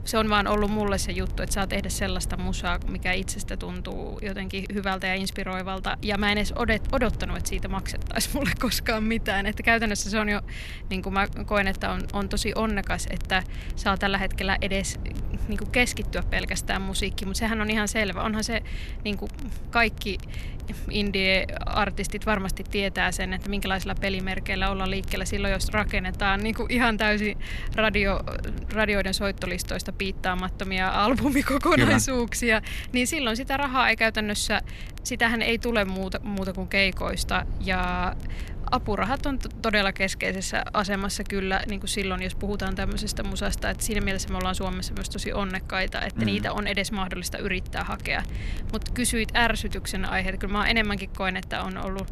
se on vaan ollut mulle se juttu, että saa tehdä sellaista musaa, mikä itsestä tuntuu jotenkin hyvältä ja inspiroivalta. Ja mä en edes odottanut, että siitä maksettaisiin mulle koskaan mitään. Että käytännössä se on jo, niin kuin mä koen, että on, on tosi onnekas, että saa tällä hetkellä edes niin kuin keskittyä pelkästään musiikkiin. Mutta sehän on ihan selvä. Onhan se, niin kuin kaikki indie-artistit varmasti tietää sen, että minkälaisilla pelimerkeillä ollaan liikkeellä silloin, jos rakennetaan niin kuin ihan täysin radio, radioiden soittolistoista piittaamattomia albumikokonaisuuksia, kyllä. niin silloin sitä rahaa ei käytännössä, sitähän ei tule muuta, muuta kuin keikoista. Ja apurahat on t- todella keskeisessä asemassa, kyllä, niin kuin silloin, jos puhutaan tämmöisestä musasta, että siinä mielessä me ollaan Suomessa myös tosi onnekkaita, että mm-hmm. niitä on edes mahdollista yrittää hakea. Mutta kysyit ärsytyksen aiheet, kyllä mä enemmänkin koen, että on ollut.